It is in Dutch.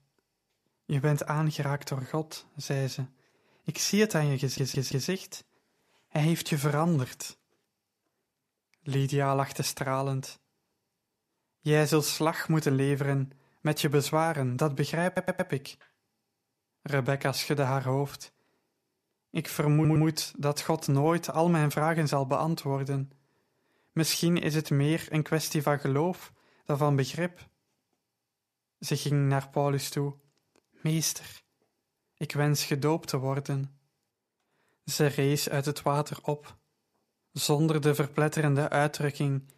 Je bent aangeraakt door God, zei ze. Ik zie het aan je gezicht. Hij heeft je veranderd. Lydia lachte stralend. Jij zult slag moeten leveren met je bezwaren, dat begrijp ik. Rebecca schudde haar hoofd. Ik vermoed dat God nooit al mijn vragen zal beantwoorden. Misschien is het meer een kwestie van geloof dan van begrip. Ze ging naar Paulus toe. Meester, ik wens gedoopt te worden. Ze rees uit het water op. Zonder de verpletterende uitdrukking